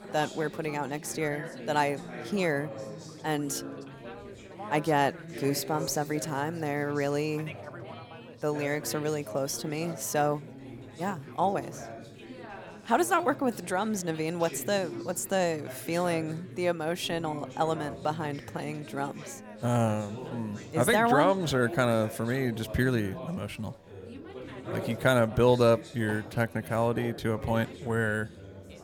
that we're putting out next year that i hear and i get goosebumps every time they're really the lyrics are really close to me so yeah always how does that work with the drums, Naveen? What's the what's the feeling, the emotional element behind playing drums? Um, hmm. I think drums one? are kind of, for me, just purely emotional. Like you kind of build up your technicality to a point where